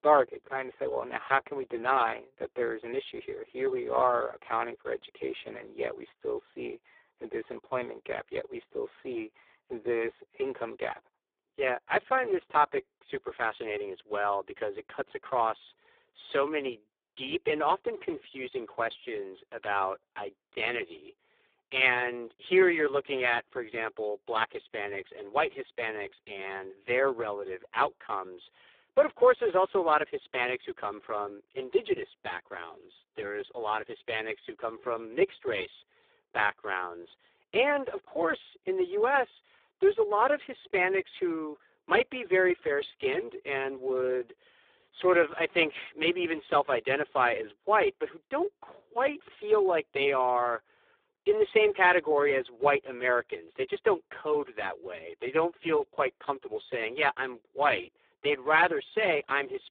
It kind of said, well, now how can we deny that there's is an issue here? Here we are accounting for education, and yet we still see this employment gap, yet we still see this income gap. Yeah, I find this topic super fascinating as well because it cuts across so many deep and often confusing questions about identity. And here you're looking at, for example, black Hispanics and white Hispanics and their relative outcomes. But of course, there's also a lot of Hispanics who come from indigenous backgrounds. There's a lot of Hispanics who come from mixed race backgrounds. And of course, in the US, there's a lot of Hispanics who might be very fair skinned and would sort of, I think, maybe even self identify as white, but who don't quite feel like they are. In the same category as white Americans. They just don't code that way. They don't feel quite comfortable saying, yeah, I'm white. They'd rather say I'm